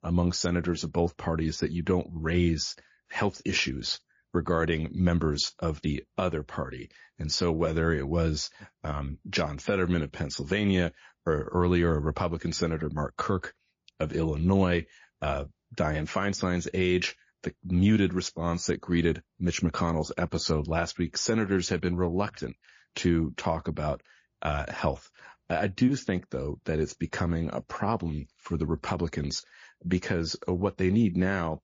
among senators of both parties, that you don't raise health issues regarding members of the other party, and so whether it was um, John Fetterman of Pennsylvania or earlier a Republican senator Mark Kirk of Illinois, uh, Diane Feinstein's age, the muted response that greeted Mitch McConnell's episode last week, senators have been reluctant to talk about. Health. I do think, though, that it's becoming a problem for the Republicans because uh, what they need now